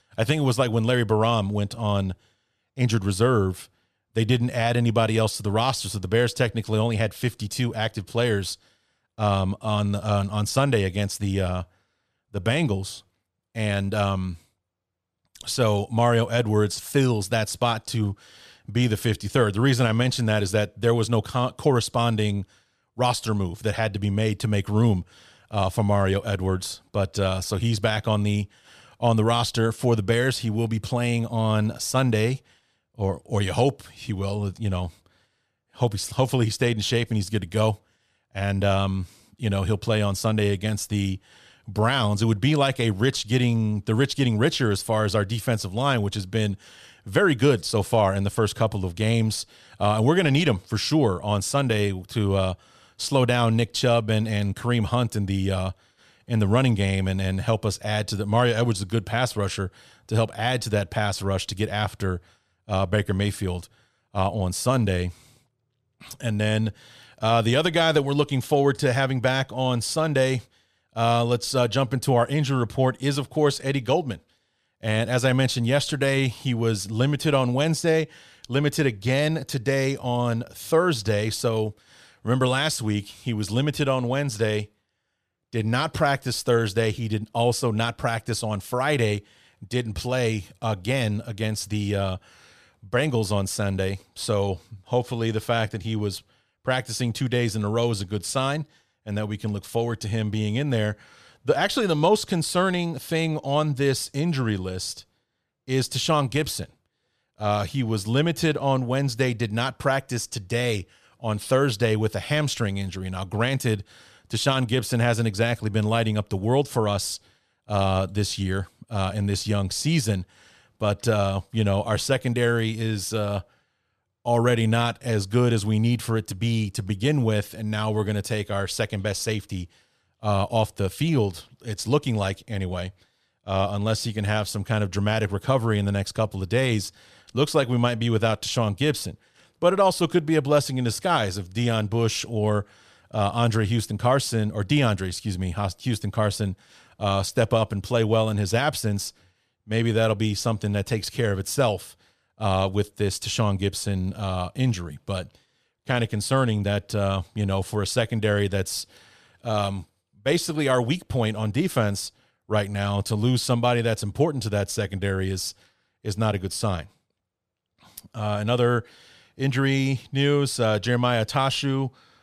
I think it was like when Larry Baram went on injured reserve they didn't add anybody else to the roster so the bears technically only had 52 active players um, on, on, on sunday against the, uh, the bengals and um, so mario edwards fills that spot to be the 53rd the reason i mentioned that is that there was no co- corresponding roster move that had to be made to make room uh, for mario edwards but uh, so he's back on the, on the roster for the bears he will be playing on sunday or, or you hope he will you know hope he's, hopefully he stayed in shape and he's good to go and um you know he'll play on Sunday against the Browns it would be like a rich getting the rich getting richer as far as our defensive line which has been very good so far in the first couple of games uh, and we're gonna need him for sure on Sunday to uh, slow down Nick Chubb and, and Kareem Hunt in the uh, in the running game and and help us add to that. Mario Edwards is a good pass rusher to help add to that pass rush to get after. Uh, baker mayfield uh, on sunday. and then uh, the other guy that we're looking forward to having back on sunday, uh, let's uh, jump into our injury report, is, of course, eddie goldman. and as i mentioned yesterday, he was limited on wednesday, limited again today on thursday. so remember last week, he was limited on wednesday. did not practice thursday. he didn't also not practice on friday. didn't play again against the uh, Bangles on Sunday, so hopefully the fact that he was practicing two days in a row is a good sign, and that we can look forward to him being in there. The, actually the most concerning thing on this injury list is Tashawn Gibson. Uh, he was limited on Wednesday, did not practice today on Thursday with a hamstring injury. Now, granted, Tashawn Gibson hasn't exactly been lighting up the world for us uh, this year uh, in this young season. But uh, you know our secondary is uh, already not as good as we need for it to be to begin with, and now we're going to take our second best safety uh, off the field. It's looking like anyway, uh, unless he can have some kind of dramatic recovery in the next couple of days. Looks like we might be without Deshaun Gibson, but it also could be a blessing in disguise if Deion Bush or uh, Andre Houston Carson or DeAndre excuse me Houston Carson uh, step up and play well in his absence. Maybe that'll be something that takes care of itself uh, with this Tashawn Gibson uh, injury. But kind of concerning that uh, you know, for a secondary that's um, basically our weak point on defense right now, to lose somebody that's important to that secondary is, is not a good sign. Uh, another injury news. Uh, Jeremiah Tashu uh,